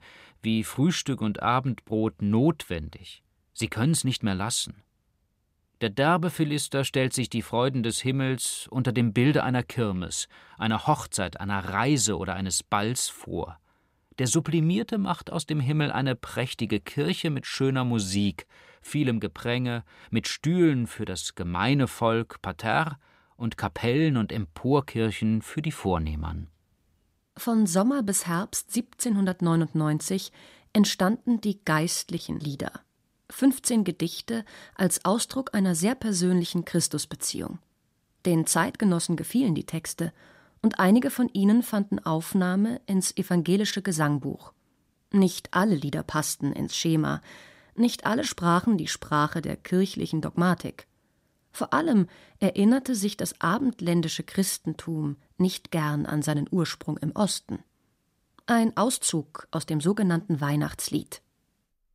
wie Frühstück und Abendbrot notwendig, sie können's nicht mehr lassen. Der derbe Philister stellt sich die Freuden des Himmels unter dem Bilde einer Kirmes, einer Hochzeit, einer Reise oder eines Balls vor. Der Sublimierte macht aus dem Himmel eine prächtige Kirche mit schöner Musik, vielem Gepränge, mit Stühlen für das gemeine Volk Pater und Kapellen und Emporkirchen für die Vornehmern. Von Sommer bis Herbst 1799 entstanden die Geistlichen Lieder. 15 Gedichte als Ausdruck einer sehr persönlichen Christusbeziehung. Den Zeitgenossen gefielen die Texte, und einige von ihnen fanden Aufnahme ins evangelische Gesangbuch. Nicht alle Lieder passten ins Schema, nicht alle sprachen die Sprache der kirchlichen Dogmatik. Vor allem erinnerte sich das abendländische Christentum nicht gern an seinen Ursprung im Osten. Ein Auszug aus dem sogenannten Weihnachtslied.